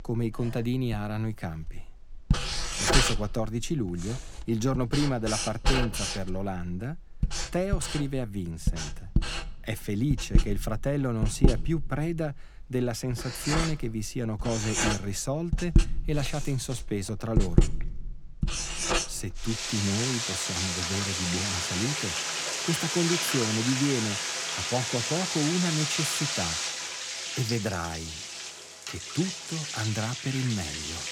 come i contadini arano i campi. Lo stesso 14 luglio, il giorno prima della partenza per l'Olanda, Theo scrive a Vincent. È felice che il fratello non sia più preda della sensazione che vi siano cose irrisolte e lasciate in sospeso tra loro. Se tutti noi possiamo godere di buona salute, questa condizione diviene a poco a poco una necessità e vedrai che tutto andrà per il meglio.